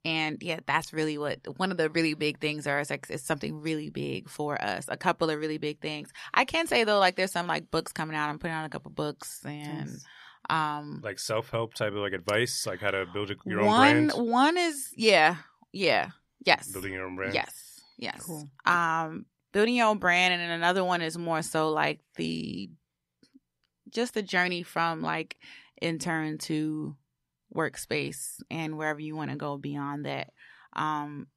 and yeah, that's really what one of the really big things are. It's, like, it's something really big for us. A couple of really big things. I can say though, like there's some like books coming out. I'm putting out a couple books and yes. um like self help type of like advice, like how to build your own one, brand. One is yeah, yeah, yes. Building your own brand. Yes, yes. Cool. Um, building your own brand, and then another one is more so like the just the journey from like intern to. Workspace and wherever you want to go beyond that. Um,